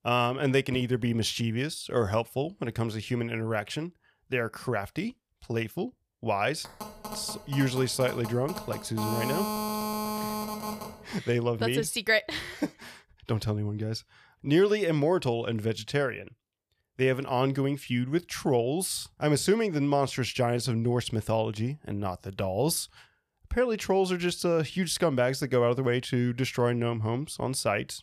um, and they can either be mischievous or helpful when it comes to human interaction. They are crafty, playful, wise. Usually slightly drunk, like Susan right now. they love That's me. That's a secret. Don't tell anyone, guys. Nearly immortal and vegetarian. They have an ongoing feud with trolls. I'm assuming the monstrous giants of Norse mythology and not the dolls. Apparently, trolls are just uh, huge scumbags that go out of their way to destroy gnome homes on site